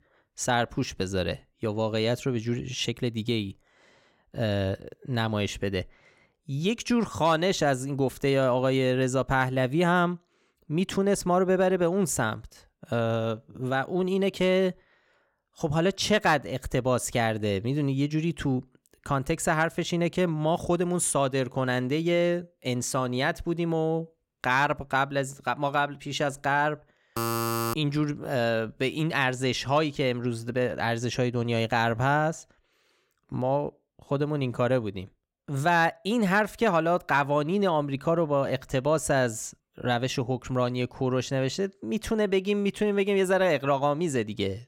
سرپوش بذاره یا واقعیت رو به جور شکل دیگه ای نمایش بده یک جور خانش از این گفته آقای رضا پهلوی هم میتونست ما رو ببره به اون سمت و اون اینه که خب حالا چقدر اقتباس کرده میدونی یه جوری تو کانتکس حرفش اینه که ما خودمون صادر کننده انسانیت بودیم و قرب قبل از قرب ما قبل پیش از قرب اینجور به این ارزش هایی که امروز به ارزش های دنیای غرب هست ما خودمون این کاره بودیم و این حرف که حالا قوانین آمریکا رو با اقتباس از روش حکمرانی کوروش نوشته میتونه بگیم میتونیم بگیم یه ذره آمیزه دیگه